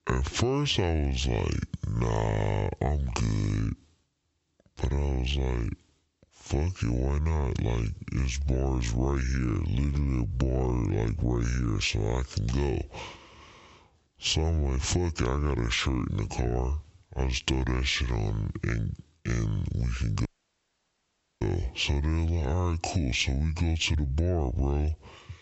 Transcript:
at first I was like, nah, I'm good. But I was like, fuck it, why not? Like, this bar is right here. Literally a bar like right here, so I can go. So I'm like, fuck it, I got a shirt in the car. I'll just throw that shit on and and we can go. So they're like, all right, cool. So we go to the bar, bro.